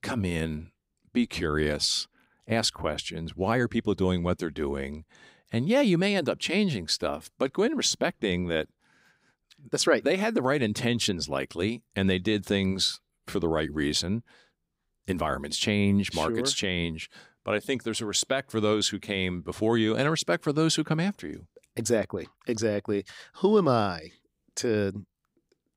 Come in, be curious ask questions why are people doing what they're doing and yeah you may end up changing stuff but go in respecting that that's right they had the right intentions likely and they did things for the right reason environment's change markets sure. change but i think there's a respect for those who came before you and a respect for those who come after you exactly exactly who am i to